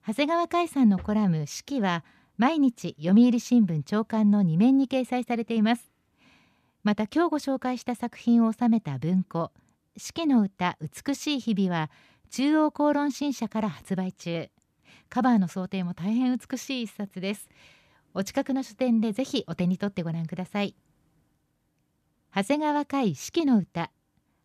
長谷川海さんのコラム、四季は、毎日読売新聞朝刊の2面に掲載されています。また、今日ご紹介した作品を収めた文庫、四季の歌、美しい日々は、中央公論新社から発売中。カバーの想定も大変美しい一冊です。お近くの書店でぜひお手に取ってご覧ください。長谷川海、四季の歌、